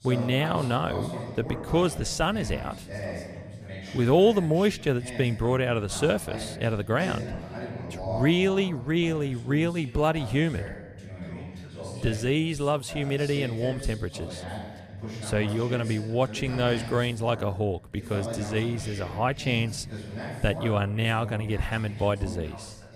We now know that because the sun is out, with all the moisture that's being brought out of the surface, out of the ground... It's really, really, really bloody humid. Disease loves humidity and warm temperatures. So you're going to be watching those greens like a hawk because disease, there's a high chance that you are now going to get hammered by disease.